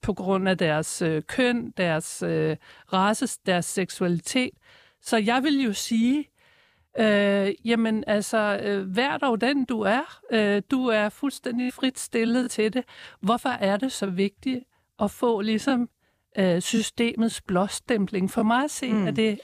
på grund af deres øh, køn, deres øh, race, deres seksualitet. Så jeg vil jo sige, eh, øh, jamen altså øh, og den du er, øh, du er fuldstændig frit stillet til det. Hvorfor er det så vigtigt at få ligesom øh, systemets blodsstempling for mig at se at det